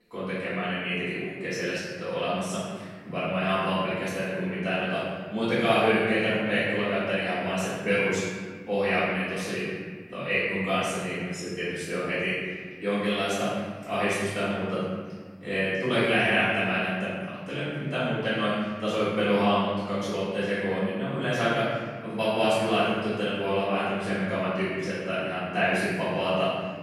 tekemään, niin niitäkin uhkea siellä sitten on olemassa. Varmaan ihan vaan pelkästään ennen kuin mitään noita muitakaan hyödykkeitä rupeaa Ekkolla käyttämään, niin ihan vaan se perusohjaaminen tuossa Ekkon kanssa, niin se tietysti on heti jonkinlaista ahdistusta ja muuta tulee kyllä herättämään, että ajattelen nyt mitä muuten noin tasoitteluhahmot kaksi luotteja sekoon, niin ne on yleensä aika vapaasti laitettu, että ne voi olla vähän tämmöisiä mekaavan tyyppisiä, että ihan täysin vapaata